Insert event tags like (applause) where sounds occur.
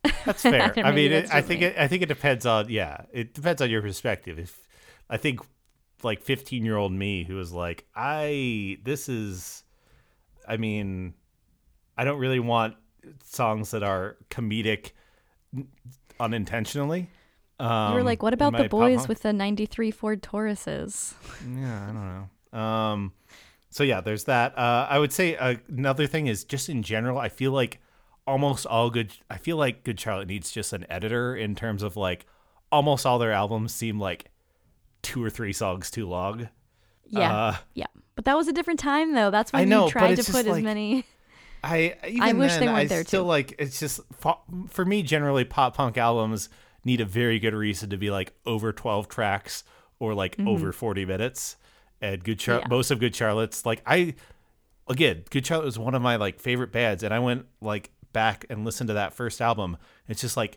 fair. (laughs) I, I mean, it, I think me. it, I think it depends on yeah, it depends on your perspective. If I think like fifteen year old me who was like, I this is, I mean, I don't really want songs that are comedic unintentionally. Um, you were like, "What about the pop boys punk? with the '93 Ford Tauruses?" Yeah, I don't know. Um, so yeah, there's that. Uh, I would say uh, another thing is just in general. I feel like almost all good. I feel like Good Charlotte needs just an editor in terms of like almost all their albums seem like two or three songs too long. Yeah, uh, yeah, but that was a different time though. That's when know, you tried to put like, as many. I even I then. Wish they weren't I there still too. like. It's just for, for me generally pop punk albums. Need a very good reason to be like over twelve tracks or like mm-hmm. over forty minutes. And Good Char- yeah. most of Good Charlotte's, like I again, Good Charlotte was one of my like favorite bands. And I went like back and listened to that first album. And it's just like